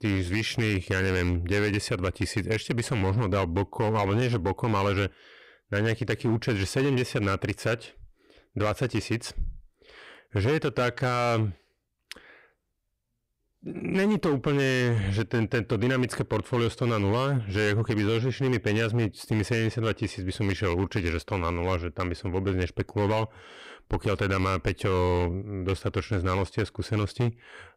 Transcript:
tých zvyšných, ja neviem, 92 tisíc, ešte by som možno dal bokom alebo nie že bokom, ale že na nejaký taký účet, že 70 na 30, 20 tisíc, že je to taká... Není to úplne, že ten, tento dynamické portfólio 100 na 0, že ako keby so peňazmi. peniazmi s tými 72 tisíc by som išiel určite, že 100 na 0, že tam by som vôbec nešpekuloval, pokiaľ teda má Peťo dostatočné znalosti a skúsenosti.